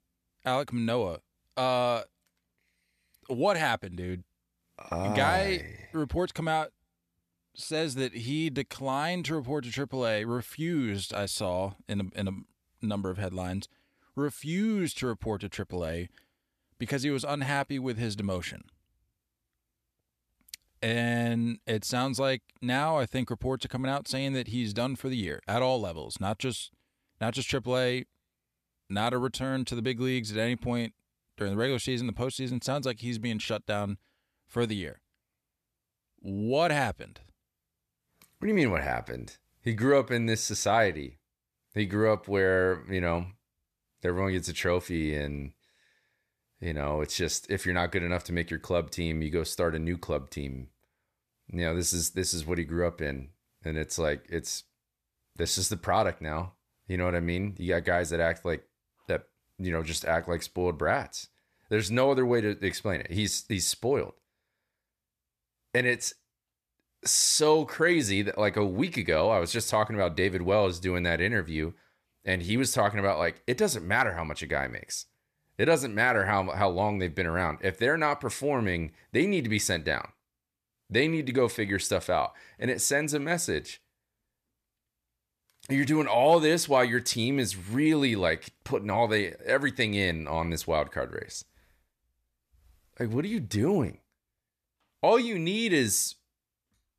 Alec Manoa. Uh, what happened, dude? A I... guy, reports come out, says that he declined to report to AAA, refused, I saw in a, in a number of headlines, refused to report to AAA because he was unhappy with his demotion. And it sounds like now I think reports are coming out saying that he's done for the year at all levels, not just, not just AAA, not a return to the big leagues at any point during the regular season, the postseason. It sounds like he's being shut down for the year. What happened? What do you mean? What happened? He grew up in this society. He grew up where you know, everyone gets a trophy, and you know, it's just if you're not good enough to make your club team, you go start a new club team. You know, this is this is what he grew up in. And it's like it's this is the product now. You know what I mean? You got guys that act like that, you know, just act like spoiled brats. There's no other way to explain it. He's he's spoiled. And it's so crazy that like a week ago, I was just talking about David Wells doing that interview, and he was talking about like, it doesn't matter how much a guy makes. It doesn't matter how how long they've been around. If they're not performing, they need to be sent down. They need to go figure stuff out, and it sends a message. You're doing all this while your team is really like putting all the everything in on this wild card race. Like, what are you doing? All you need is